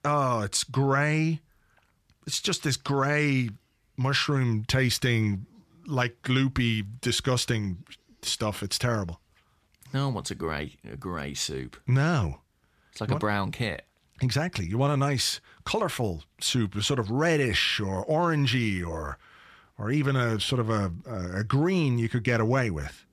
Oh, it's grey. It's just this grey mushroom tasting, like gloopy, disgusting stuff. It's terrible no one wants a gray, a gray soup no it's like want, a brown kit exactly you want a nice colorful soup a sort of reddish or orangey or or even a sort of a, a green you could get away with